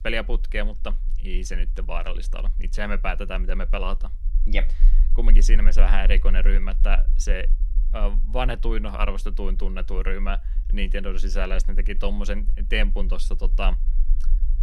peliä putkea, mutta ei se nyt vaarallista ole. Itsehän me päätetään, mitä me pelataan. Jep. Kumminkin siinä mielessä vähän erikoinen ryhmä, että se vanhetuin, arvostetuin, tunnetuin ryhmä niin tiedon sisällä, sitten teki tuommoisen tempun tuossa, tota,